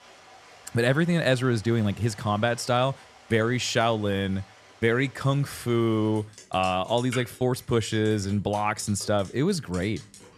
But everything that Ezra is doing, like his combat style, very Shaolin, very Kung Fu. Uh, all these like force pushes and blocks and stuff. it was great.